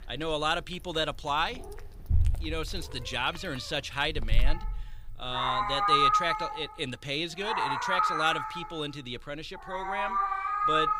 I know a lot of people that apply, you know, since the jobs are in such high demand uh, that they attract, and the pay is good, it attracts a lot of people into the apprenticeship program. But